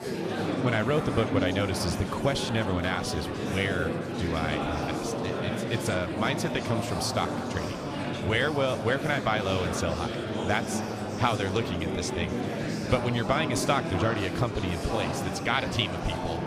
when I wrote the book, what I noticed is the question everyone asks is where do I invest? It, it's, it's a mindset that comes from stock trading. Where, will, where can I buy low and sell high? That's how they're looking at this thing. But when you're buying a stock, there's already a company in place that's got a team of people